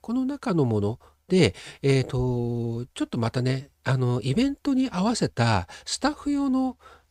この中のもので、えー、とちょっとまたねあのイベントに合わせたスタッフ用の